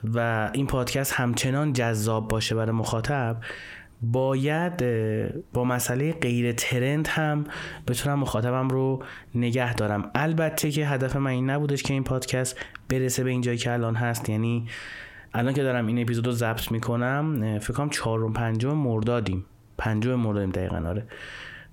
و این پادکست همچنان جذاب باشه برای مخاطب باید با مسئله غیر ترنت هم بتونم مخاطبم رو نگه دارم البته که هدف من این نبودش که این پادکست برسه به این جایی که الان هست یعنی الان که دارم این اپیزود رو زبط میکنم فکرم کنم و پنجم مردادیم پنجم مردادیم دقیقاً آره